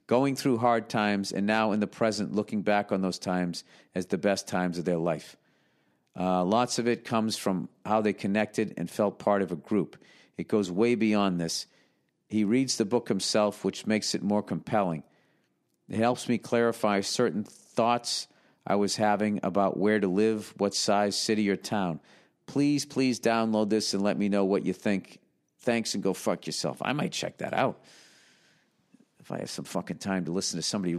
going through hard times, and now in the present, looking back on those times as the best times of their life. Uh, lots of it comes from how they connected and felt part of a group. It goes way beyond this. He reads the book himself, which makes it more compelling. It helps me clarify certain thoughts I was having about where to live, what size city or town. Please, please download this and let me know what you think. Thanks and go fuck yourself. I might check that out if I have some fucking time to listen to somebody